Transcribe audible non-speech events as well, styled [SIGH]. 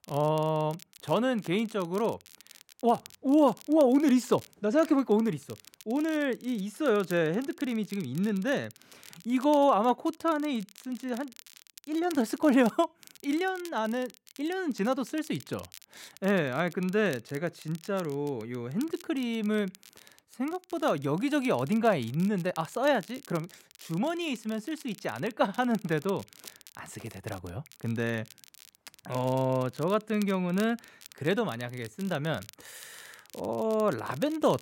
어 저는 개인적으로 와. 우와, 우와, 오늘 있어. 나 생각해보니까 오늘 있어. 오늘 있어요. 제 핸드크림이 지금 있는데, 이거 아마 코트 안에 있은지한 1년 더 쓸걸요? [LAUGHS] 1년 안에, 1년은 지나도 쓸수 있죠. 예, 네, 아니, 근데 제가 진짜로 이 핸드크림을 생각보다 여기저기 어딘가에 있는데, 아, 써야지? 그럼 주머니에 있으면 쓸수 있지 않을까 하는데도 안 쓰게 되더라고요. 근데, 어, 저 같은 경우는 그래도 만약에 쓴다면, 어, 라벤더